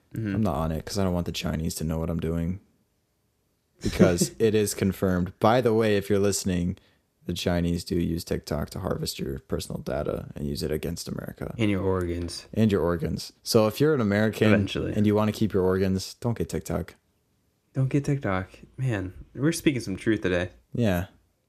Mm-hmm. I'm not on it because I don't want the Chinese to know what I'm doing because it is confirmed. By the way, if you're listening, the Chinese do use TikTok to harvest your personal data and use it against America. And your organs. And your organs. So if you're an American Eventually. and you want to keep your organs, don't get TikTok. Don't get TikTok. Man, we're speaking some truth today. Yeah.